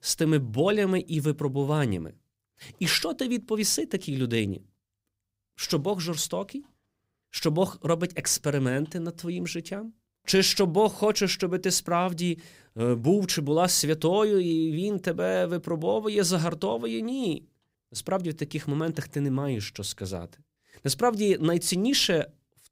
з тими болями і випробуваннями. І що те відповіси такій людині, що Бог жорстокий? Що Бог робить експерименти над твоїм життям? Чи що Бог хоче, щоб ти справді був чи була святою, і він тебе випробовує, загартовує? Ні. Насправді, в таких моментах ти не маєш що сказати. Насправді, найцінніше в